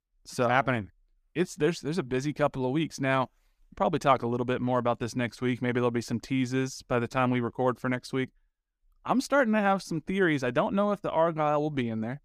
so it's happening it's there's there's a busy couple of weeks now Probably talk a little bit more about this next week. Maybe there'll be some teases by the time we record for next week. I'm starting to have some theories. I don't know if the Argyle will be in there.